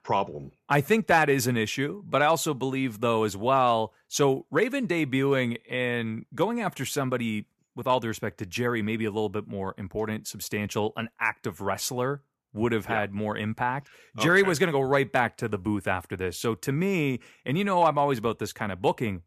problem? I think that is an issue, but I also believe though as well. So Raven debuting and going after somebody with all the respect to Jerry, maybe a little bit more important, substantial, an active wrestler. Would have yeah. had more impact. Jerry okay. was going to go right back to the booth after this. So to me, and you know, I'm always about this kind of booking.